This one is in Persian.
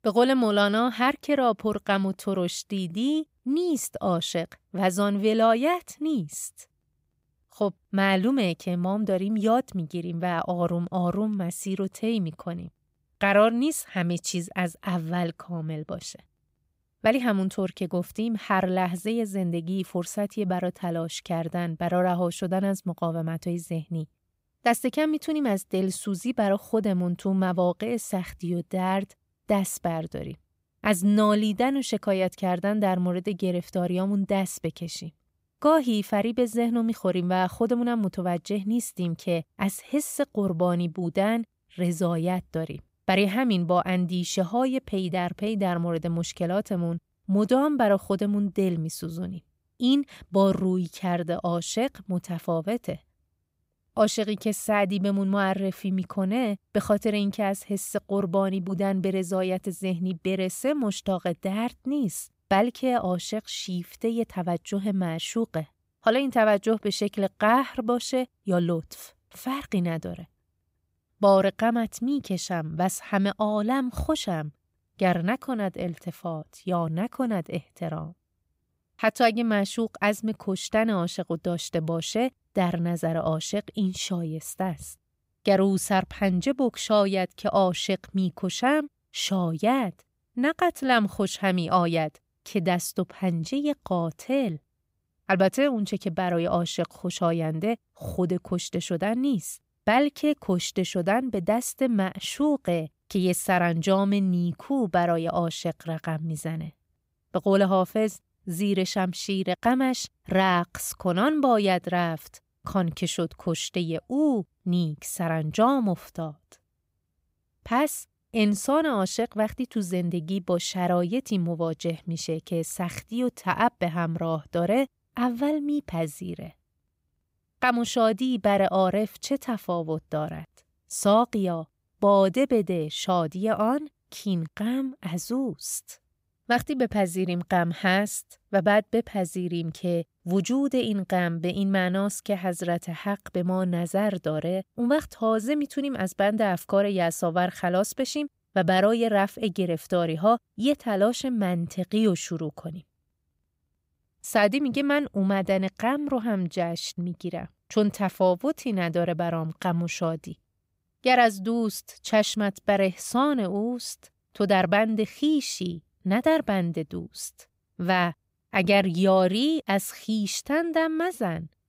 به قول مولانا هر که را پر غم و ترش دیدی نیست عاشق و آن ولایت نیست خب معلومه که مام داریم یاد میگیریم و آروم آروم مسیر رو طی میکنیم. قرار نیست همه چیز از اول کامل باشه. ولی همونطور که گفتیم هر لحظه زندگی فرصتی برای تلاش کردن برای رها شدن از مقاومت های ذهنی. دست کم میتونیم از دلسوزی برای خودمون تو مواقع سختی و درد دست برداریم. از نالیدن و شکایت کردن در مورد گرفتاریامون دست بکشیم. گاهی فری به ذهن رو میخوریم و خودمونم متوجه نیستیم که از حس قربانی بودن رضایت داریم. برای همین با اندیشه های پی در پی در مورد مشکلاتمون مدام برای خودمون دل میسوزونیم. این با روی کرده عاشق متفاوته. عاشقی که سعدی بهمون معرفی میکنه به خاطر اینکه از حس قربانی بودن به رضایت ذهنی برسه مشتاق درد نیست. بلکه عاشق شیفته یه توجه معشوقه حالا این توجه به شکل قهر باشه یا لطف فرقی نداره بار غمت میکشم و از همه عالم خوشم گر نکند التفات یا نکند احترام حتی اگه معشوق عزم کشتن عاشق داشته باشه در نظر عاشق این شایسته است گر او سر پنجه بکشاید که عاشق میکشم شاید نه قتلم خوش همی آید که دست و پنجه قاتل البته اونچه که برای عاشق خوش آینده خود کشته شدن نیست بلکه کشته شدن به دست معشوق که یه سرانجام نیکو برای عاشق رقم میزنه به قول حافظ زیر شمشیر غمش رقص کنان باید رفت کان که شد کشته او نیک سرانجام افتاد پس انسان عاشق وقتی تو زندگی با شرایطی مواجه میشه که سختی و تعب به همراه داره اول میپذیره غم و شادی بر عارف چه تفاوت دارد ساقیا باده بده شادی آن کین غم از اوست وقتی بپذیریم غم هست و بعد بپذیریم که وجود این غم به این معناست که حضرت حق به ما نظر داره اون وقت تازه میتونیم از بند افکار یساور خلاص بشیم و برای رفع گرفتاری ها یه تلاش منطقی رو شروع کنیم سعدی میگه من اومدن غم رو هم جشن میگیرم چون تفاوتی نداره برام غم و شادی گر از دوست چشمت بر احسان اوست تو در بند خیشی نه در بند دوست و اگر یاری از خیشتن دم مزن